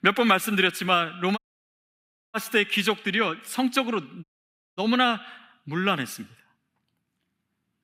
몇번 말씀드렸지만 로마 스대의 귀족들이요 성적으로 너무나 문란했습니다